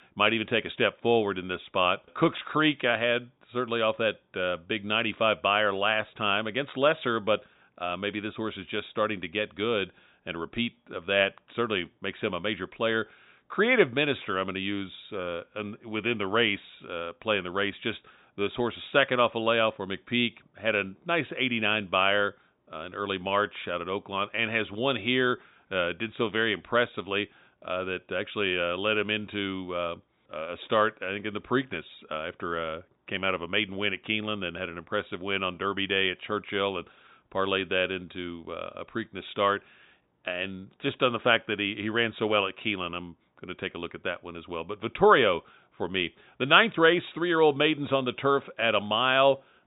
might even take a step forward in this spot. Cooks Creek, I had certainly off that uh, big 95 buyer last time against Lesser, but uh, maybe this horse is just starting to get good. And a repeat of that certainly makes him a major player. Creative Minister, I'm going to use uh, within the race, uh, play in the race. Just this horse is second off a layoff for McPeak. Had a nice 89 buyer uh, in early March out at Oakland, and has won here. Uh, did so very impressively. Uh, that actually uh, led him into uh, a start. I think in the Preakness uh, after uh, came out of a maiden win at Keeneland, then had an impressive win on Derby Day at Churchill, and parlayed that into uh, a Preakness start. And just on the fact that he, he ran so well at Keeneland, I'm going to take a look at that one as well. But Vittorio for me, the ninth race, three-year-old maidens on the turf at a mile.